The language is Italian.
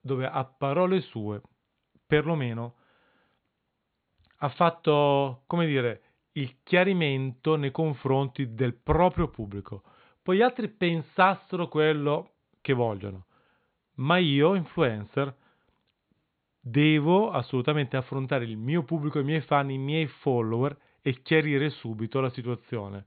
dove a parole sue perlomeno ha fatto come dire il chiarimento nei confronti del proprio pubblico poi gli altri pensassero quello che vogliono ma io influencer devo assolutamente affrontare il mio pubblico i miei fan i miei follower e chiarire subito la situazione